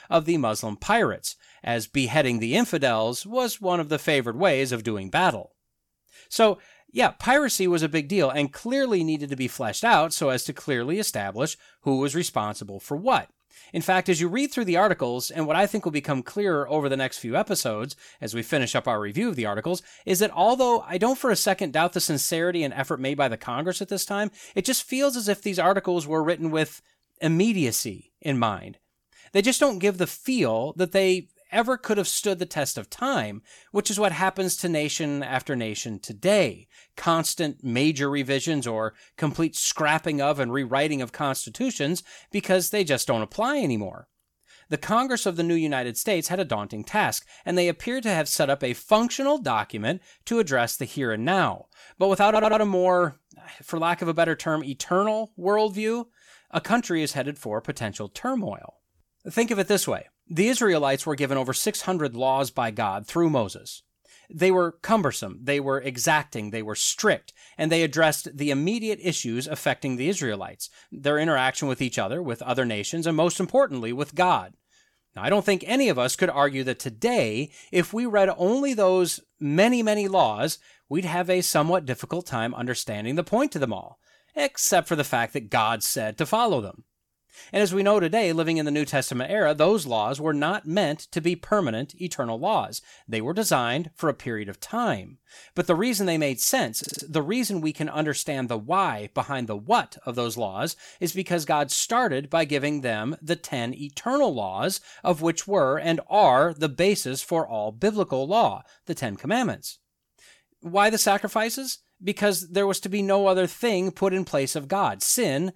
of the Muslim pirates, as beheading the infidels was one of the favorite ways of doing battle. So, yeah, piracy was a big deal and clearly needed to be fleshed out so as to clearly establish who was responsible for what. In fact, as you read through the articles, and what I think will become clearer over the next few episodes as we finish up our review of the articles, is that although I don't for a second doubt the sincerity and effort made by the Congress at this time, it just feels as if these articles were written with immediacy in mind. They just don't give the feel that they Ever could have stood the test of time, which is what happens to nation after nation today constant major revisions or complete scrapping of and rewriting of constitutions because they just don't apply anymore. The Congress of the new United States had a daunting task, and they appear to have set up a functional document to address the here and now. But without a more, for lack of a better term, eternal worldview, a country is headed for potential turmoil. Think of it this way the israelites were given over 600 laws by god through moses. they were cumbersome, they were exacting, they were strict, and they addressed the immediate issues affecting the israelites, their interaction with each other, with other nations, and most importantly, with god. Now, i don't think any of us could argue that today, if we read only those many, many laws, we'd have a somewhat difficult time understanding the point to them all, except for the fact that god said to follow them. And as we know today, living in the New Testament era, those laws were not meant to be permanent eternal laws. They were designed for a period of time. But the reason they made sense, the reason we can understand the why behind the what of those laws, is because God started by giving them the ten eternal laws of which were and are the basis for all biblical law, the Ten Commandments. Why the sacrifices? Because there was to be no other thing put in place of God. Sin